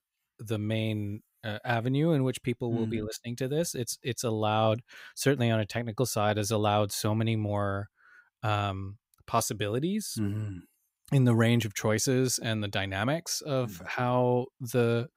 the main uh, avenue in which people will Mm -hmm. be listening to this. It's it's allowed certainly on a technical side has allowed so many more um, possibilities Mm -hmm. in the range of choices and the dynamics of Mm -hmm. how the